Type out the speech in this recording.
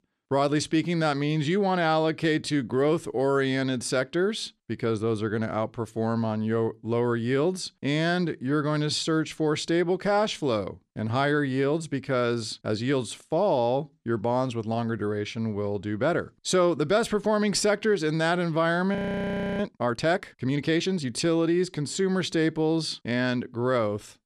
Broadly speaking, that means you want to allocate to growth oriented sectors. Because those are gonna outperform on your lower yields. And you're gonna search for stable cash flow and higher yields because as yields fall, your bonds with longer duration will do better. So the best performing sectors in that environment are tech, communications, utilities, consumer staples, and growth.